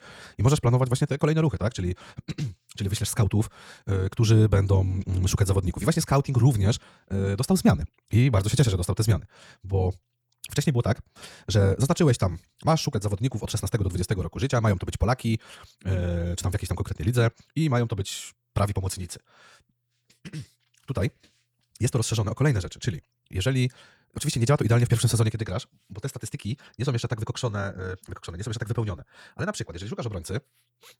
i możesz planować właśnie te kolejne ruchy, tak? Czyli, czyli wyślesz skautów, którzy będą szukać zawodników. I właśnie scouting również dostał zmiany i bardzo się cieszę, że dostał te zmiany, bo wcześniej było tak, że zaznaczyłeś tam, Masz szukać zawodników od 16 do 20 roku życia, mają to być Polaki, yy, czy tam w jakiejś tam konkretnie lidze, i mają to być prawi pomocnicy. Tutaj jest to rozszerzone o kolejne rzeczy, czyli jeżeli. Oczywiście nie działa to idealnie w pierwszym sezonie, kiedy grasz, bo te statystyki nie są jeszcze tak wykokszone, yy, wykokszone nie są jeszcze tak wypełnione. Ale na przykład, jeżeli szukasz obrońcy.